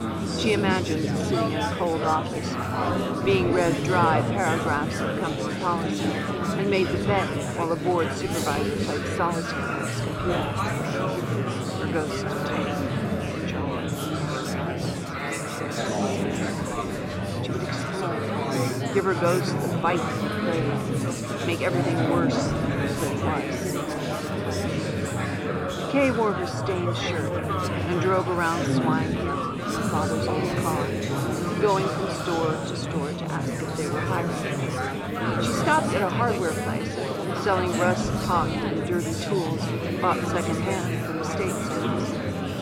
She imagined sitting in a cold office. Being read dry paragraphs of company policy and made to beg while a board supervisor played solitaire on his computer. Her ghost tightened in her jaw at the thought. She couldn't sit for that. She would explode, give her ghost the fight it craved, make everything worse than it already was. Kay wore her stained shirt and drove around Swine Hill in her father's old car going from store to store to ask if they were hiring she stopped at a hardware place selling rust-pocked and dirty tools bought secondhand from estate sales